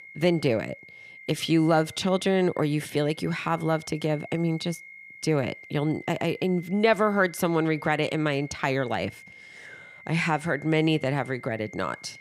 then do it if you love children or you feel like you have love to give i mean just do it you'll I, i've never heard someone regret it in my entire life i have heard many that have regretted not